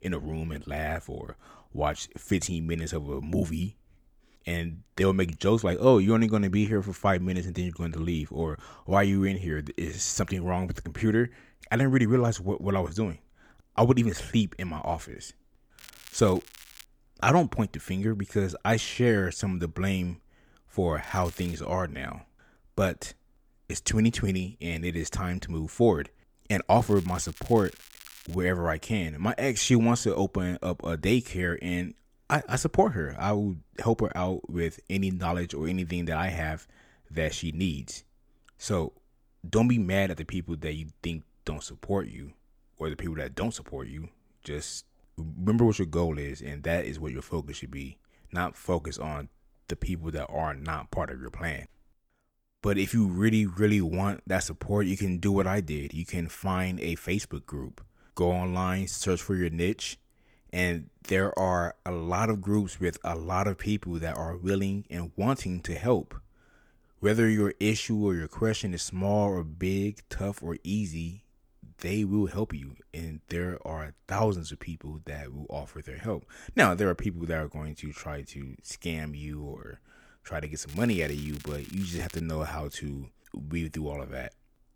in a room and laugh or watch fifteen minutes of a movie and they'll make jokes like oh you're only going to be here for five minutes and then you're going to leave or why are you in here is something wrong with the computer i didn't really realize what, what i was doing i would even sleep in my office so i don't point the finger because i share some of the blame for how things are now but it's 2020 and it is time to move forward and offer my support wherever i can my ex she wants to open up a daycare in I support her. I will help her out with any knowledge or anything that I have that she needs. So don't be mad at the people that you think don't support you or the people that don't support you. Just remember what your goal is, and that is what your focus should be. Not focus on the people that are not part of your plan. But if you really, really want that support, you can do what I did. You can find a Facebook group, go online, search for your niche. And there are a lot of groups with a lot of people that are willing and wanting to help. Whether your issue or your question is small or big, tough or easy, they will help you. And there are thousands of people that will offer their help. Now, there are people that are going to try to scam you or try to get some money out of you, but you just have to know how to read through all of that.